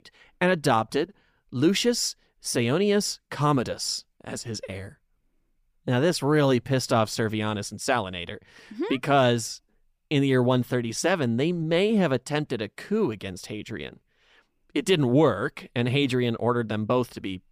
and adopted Lucius Saonius Commodus as his heir. Now, this really pissed off Servianus and Salinator mm-hmm. because in the year 137, they may have attempted a coup against Hadrian. It didn't work, and Hadrian ordered them both to be